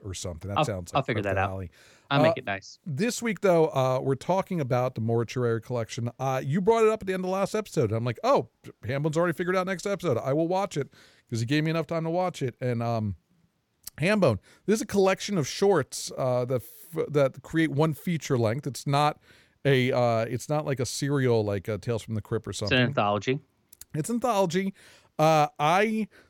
or something. That I'll, sounds. I'll like figure that good out. I will uh, make it nice. This week, though, uh, we're talking about the Mortuary Collection. Uh, you brought it up at the end of the last episode. I'm like, oh, Hambone's already figured out next episode. I will watch it because he gave me enough time to watch it. And um, Hambone, this is a collection of shorts uh, that, f- that create one feature length. It's not a. Uh, it's not like a serial like uh, Tales from the Crypt or something. It's an anthology. It's anthology. Uh, I